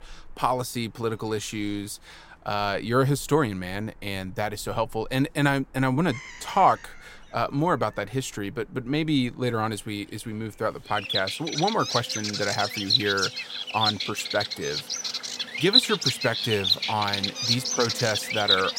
policy political issues uh you're a historian man and that is so helpful and and i and i want to talk uh, more about that history, but but maybe later on as we as we move throughout the podcast, w- one more question that I have for you here on perspective. Give us your perspective on these protests that are